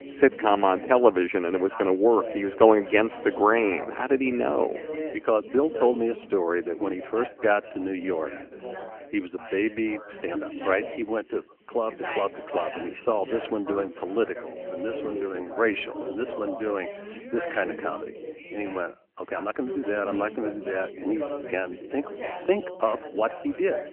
sitcom on television, and it was going to work. He was going against the grain. How did he know? Because Bill told me a story that when he first got to New York, he was a baby stand up, right? He went to club to club to club, and he saw this one doing political, and this one doing racial, and this one doing this kind of comedy, and he went, Okay, I'm not going to do that. I'm not going to do that. And he's and think think of what he did,